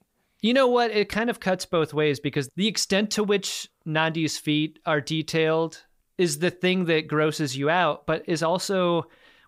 You know what, it kind of cuts both ways because the extent to which Nandi's feet are detailed is the thing that grosses you out but is also